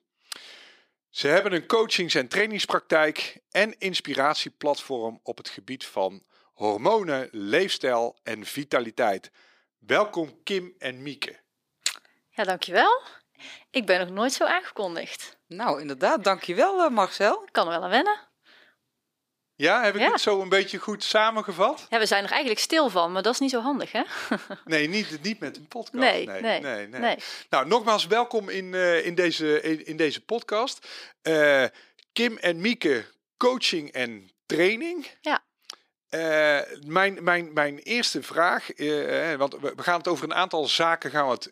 Ze hebben een coachings- en trainingspraktijk en inspiratieplatform op het gebied van hormonen, leefstijl en vitaliteit. Welkom, Kim en Mieke. Ja, dankjewel. Ik ben nog nooit zo aangekondigd. Nou, inderdaad, dankjewel, Marcel. Ik kan er wel aan wennen. Ja, heb ik ja. het zo een beetje goed samengevat? Ja, we zijn er eigenlijk stil van, maar dat is niet zo handig, hè? nee, niet, niet met een podcast. Nee, nee, nee. nee, nee. nee. Nou, nogmaals welkom in, in, deze, in, in deze podcast. Uh, Kim en Mieke, coaching en training. Ja. Uh, mijn, mijn, mijn eerste vraag, uh, want we, we gaan het over een aantal zaken gaan we het,